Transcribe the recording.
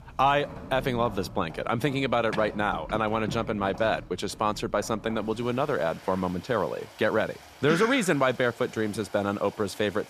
I. Effing love this blanket. I'm thinking about it right now and I want to jump in my bed, which is sponsored by something that we'll do another ad for momentarily. Get ready. There's a reason why Barefoot Dreams has been on Oprah's favorite